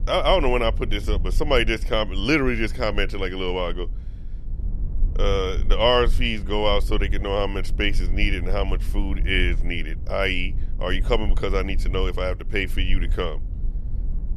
I, I don't know when I put this up, but somebody just commented, literally just commented, like, a little while ago. Uh, the RSVs go out so they can know how much space is needed and how much food is needed. I.e., are you coming because I need to know if I have to pay for you to come?